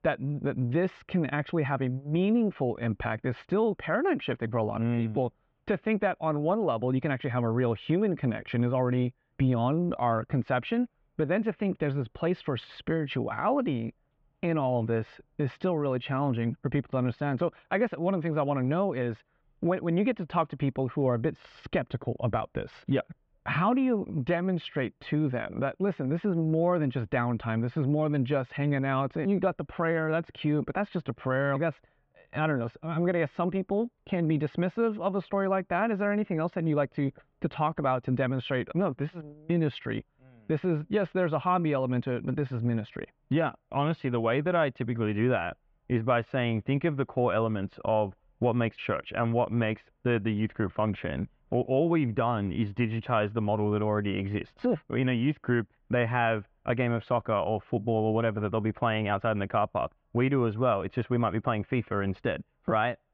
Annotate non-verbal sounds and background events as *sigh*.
that that this can actually have a meaningful impact is still paradigm shifting for a lot mm. of people. To think that on one level, you can actually have a real human connection is already beyond our conception. But then to think there's this place for spirituality. In all of this, is still really challenging for people to understand. So, I guess one of the things I want to know is, when, when you get to talk to people who are a bit skeptical about this, yeah. how do you demonstrate to them that listen, this is more than just downtime. This is more than just hanging out. And you got the prayer. That's cute, but that's just a prayer. I like guess I don't know. I'm gonna guess some people can be dismissive of a story like that. Is there anything else that you like to to talk about to demonstrate? No, this is ministry. This is yes, there's a hobby element to it, but this is ministry. Yeah. Honestly, the way that I typically do that is by saying think of the core elements of what makes church and what makes the, the youth group function. all we've done is digitize the model that already exists. *laughs* in a youth group, they have a game of soccer or football or whatever that they'll be playing outside in the car park. We do as well. It's just we might be playing FIFA instead, right?